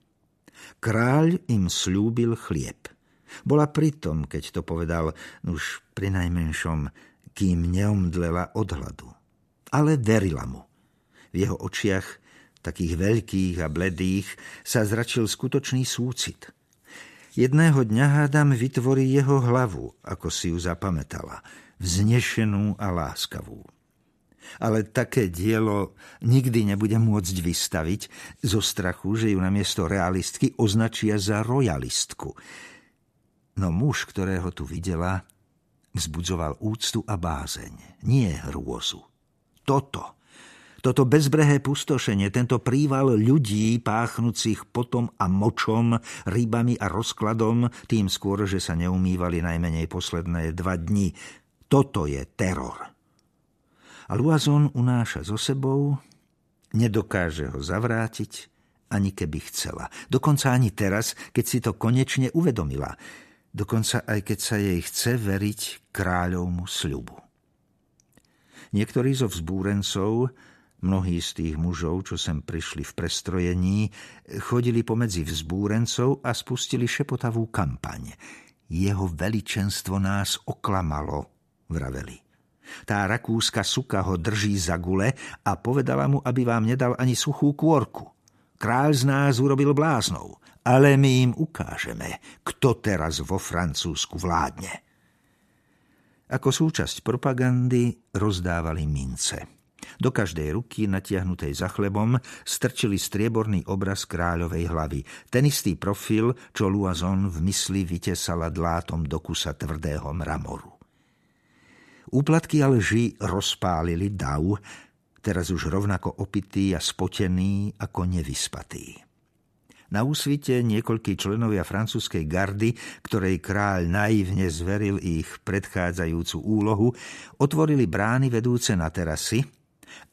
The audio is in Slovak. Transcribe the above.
Kráľ im slúbil chlieb. Bola pritom, keď to povedal, už pri najmenšom, kým neomdlela od hladu. Ale verila mu. V jeho očiach, takých veľkých a bledých, sa zračil skutočný súcit. Jedného dňa hádam vytvorí jeho hlavu, ako si ju zapamätala, vznešenú a láskavú. Ale také dielo nikdy nebude môcť vystaviť zo strachu, že ju na miesto realistky označia za rojalistku. No muž, ktorého tu videla, vzbudzoval úctu a bázeň, nie hrôzu. Toto, toto bezbrehé pustošenie, tento príval ľudí páchnúcich potom a močom, rýbami a rozkladom, tým skôr, že sa neumývali najmenej posledné dva dni, toto je teror. A Luazon unáša zo so sebou, nedokáže ho zavrátiť, ani keby chcela. Dokonca ani teraz, keď si to konečne uvedomila. Dokonca aj keď sa jej chce veriť kráľovmu sľubu. Niektorí zo vzbúrencov, mnohí z tých mužov, čo sem prišli v prestrojení, chodili pomedzi vzbúrencov a spustili šepotavú kampaň. Jeho veličenstvo nás oklamalo, vraveli. Tá rakúska suka ho drží za gule a povedala mu, aby vám nedal ani suchú kôrku. Kráľ z nás urobil bláznou, ale my im ukážeme, kto teraz vo Francúzsku vládne. Ako súčasť propagandy rozdávali mince. Do každej ruky, natiahnutej za chlebom, strčili strieborný obraz kráľovej hlavy. Ten istý profil, čo Luazon v mysli vytesala dlátom do kusa tvrdého mramoru. Úplatky a lži rozpálili dau, teraz už rovnako opitý a spotený ako nevyspatý. Na úsvite niekoľkí členovia francúzskej gardy, ktorej kráľ naivne zveril ich predchádzajúcu úlohu, otvorili brány vedúce na terasy